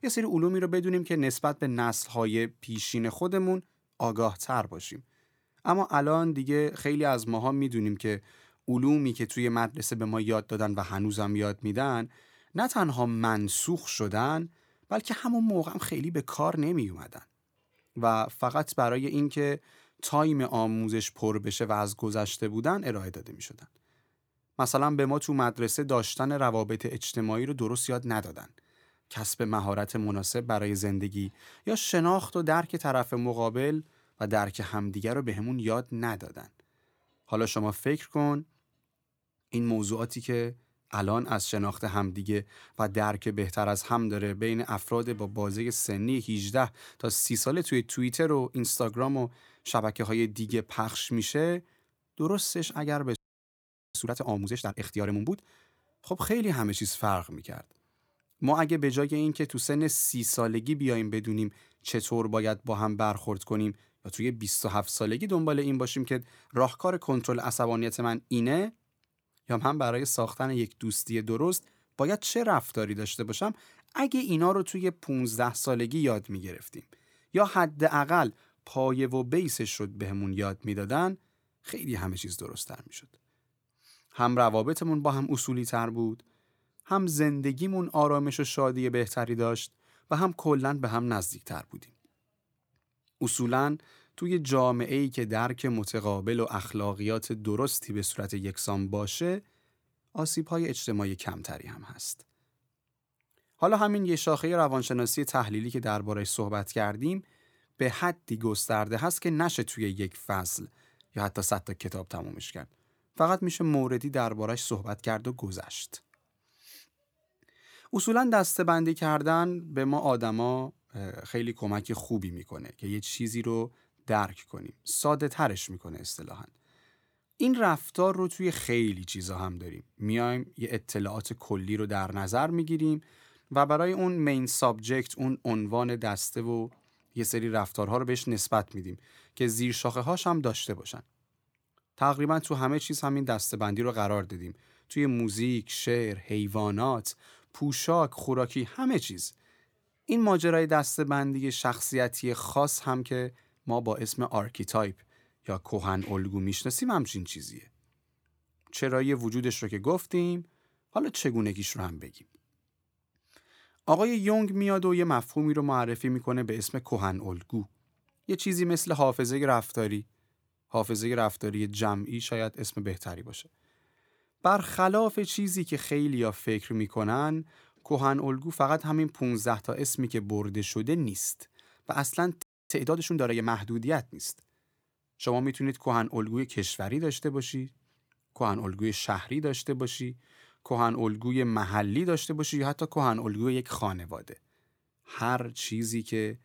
یه سری علومی رو بدونیم که نسبت به نسلهای پیشین خودمون آگاه تر باشیم. اما الان دیگه خیلی از ماها میدونیم که علومی که توی مدرسه به ما یاد دادن و هنوزم یاد میدن نه تنها منسوخ شدن بلکه همون موقع هم خیلی به کار نمی اومدن و فقط برای اینکه تایم آموزش پر بشه و از گذشته بودن ارائه داده می شدن. مثلا به ما تو مدرسه داشتن روابط اجتماعی رو درست یاد ندادن کسب مهارت مناسب برای زندگی یا شناخت و درک طرف مقابل و درک همدیگه رو بهمون همون یاد ندادن حالا شما فکر کن این موضوعاتی که الان از شناخت هم دیگه و درک بهتر از هم داره بین افراد با بازه سنی 18 تا 30 ساله توی توییتر و اینستاگرام و شبکه های دیگه پخش میشه درستش اگر به صورت آموزش در اختیارمون بود خب خیلی همه چیز فرق میکرد ما اگه به جای این که تو سن سی سالگی بیایم بدونیم چطور باید با هم برخورد کنیم یا توی 27 سالگی دنبال این باشیم که راهکار کنترل عصبانیت من اینه یا من برای ساختن یک دوستی درست باید چه رفتاری داشته باشم اگه اینا رو توی 15 سالگی یاد می گرفتیم یا حداقل پایه و بیسش شد بهمون یاد میدادن خیلی همه چیز درست تر میشد هم روابطمون با هم اصولی تر بود هم زندگیمون آرامش و شادی بهتری داشت و هم کلا به هم نزدیک تر بودیم اصولا توی جامعه ای که درک متقابل و اخلاقیات درستی به صورت یکسان باشه آسیب های اجتماعی کمتری هم هست. حالا همین یه شاخه روانشناسی تحلیلی که دربارهش صحبت کردیم به حدی گسترده هست که نشه توی یک فصل یا حتی صد کتاب تمومش کرد. فقط میشه موردی دربارهش صحبت کرد و گذشت. اصولا دسته بندی کردن به ما آدما خیلی کمک خوبی میکنه که یه چیزی رو درک کنیم ساده ترش میکنه اصطلاحا این رفتار رو توی خیلی چیزا هم داریم میایم یه اطلاعات کلی رو در نظر میگیریم و برای اون مین سابجکت اون عنوان دسته و یه سری رفتارها رو بهش نسبت میدیم که زیر شاخه هاش هم داشته باشن تقریبا تو همه چیز همین دسته بندی رو قرار دادیم توی موزیک شعر حیوانات پوشاک خوراکی همه چیز این ماجرای دسته بندی شخصیتی خاص هم که ما با اسم آرکیتایپ یا کوهن الگو میشناسیم همچین چیزیه چرای وجودش رو که گفتیم حالا چگونگیش رو هم بگیم آقای یونگ میاد و یه مفهومی رو معرفی میکنه به اسم کوهن الگو یه چیزی مثل حافظه رفتاری حافظه رفتاری جمعی شاید اسم بهتری باشه برخلاف چیزی که خیلی ها فکر میکنن کوهن الگو فقط همین 15 تا اسمی که برده شده نیست و اصلا تعدادشون دارای محدودیت نیست. شما میتونید کهن الگوی کشوری داشته باشی، کهن الگوی شهری داشته باشی، کهن الگوی محلی داشته باشی یا حتی کهن الگوی یک خانواده. هر چیزی